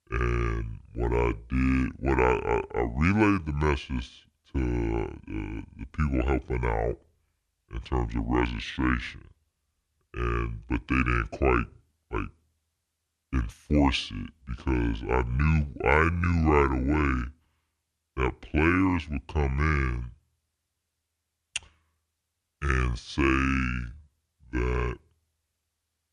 And what I did, what I, I relayed the message to the, the people helping out in terms of registration. And, but they didn't quite like enforce it because I knew, I knew right away that players would come in and say that